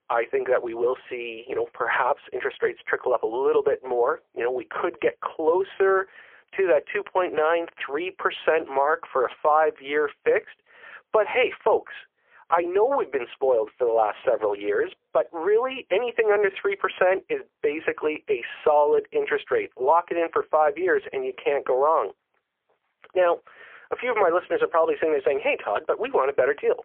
I think that we will see, you know, perhaps interest rates trickle up a little bit more. You know, we could get closer to that 2.93% mark for a 5-year fixed. But hey, folks, I know we've been spoiled for the last several years, but really anything under 3% is basically a solid interest rate. Lock it in for 5 years and you can't go wrong. Now, a few of my listeners are probably sitting there saying, Hey, Todd, but we want a better deal.